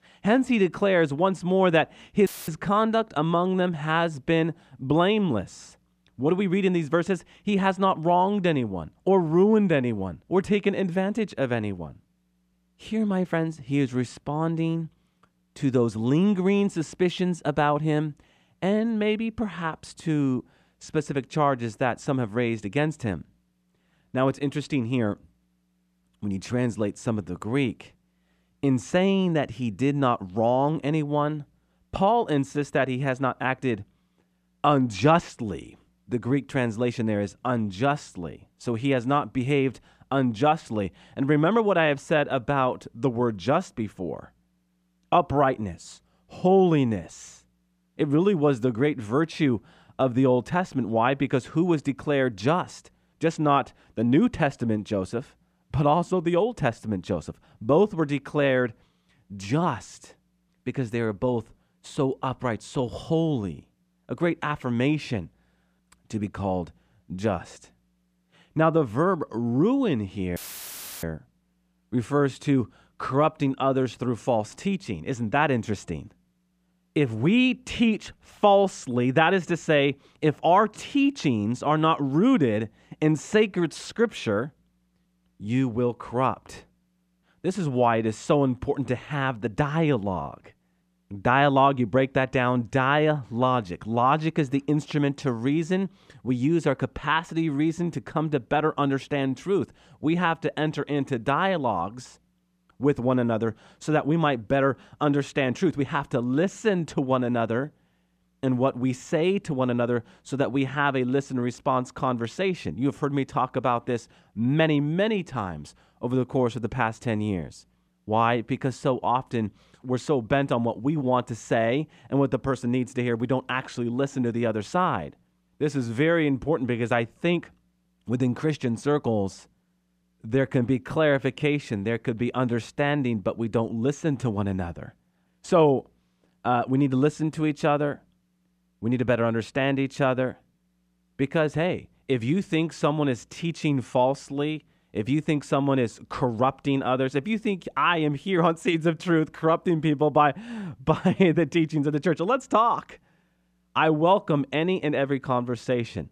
Hence, he declares once more that his conduct among them has been blameless. What do we read in these verses? He has not wronged anyone, or ruined anyone, or taken advantage of anyone. Here, my friends, he is responding to those lingering suspicions about him, and maybe perhaps to specific charges that some have raised against him. Now, it's interesting here when you translate some of the Greek. In saying that he did not wrong anyone, Paul insists that he has not acted unjustly. The Greek translation there is unjustly. So he has not behaved unjustly. And remember what I have said about the word just before uprightness, holiness. It really was the great virtue of the Old Testament. Why? Because who was declared just? Just not the New Testament, Joseph. But also the Old Testament Joseph. Both were declared just because they were both so upright, so holy. A great affirmation to be called just. Now, the verb ruin here refers to corrupting others through false teaching. Isn't that interesting? If we teach falsely, that is to say, if our teachings are not rooted in sacred scripture, you will corrupt this is why it is so important to have the dialogue dialogue you break that down dialogic logic is the instrument to reason we use our capacity reason to come to better understand truth we have to enter into dialogues with one another so that we might better understand truth we have to listen to one another and what we say to one another so that we have a listen response conversation. You have heard me talk about this many, many times over the course of the past 10 years. Why? Because so often we're so bent on what we want to say and what the person needs to hear, we don't actually listen to the other side. This is very important because I think within Christian circles, there can be clarification, there could be understanding, but we don't listen to one another. So uh, we need to listen to each other. We need to better understand each other. Because, hey, if you think someone is teaching falsely, if you think someone is corrupting others, if you think I am here on Seeds of Truth, corrupting people by, by the teachings of the church, let's talk. I welcome any and every conversation.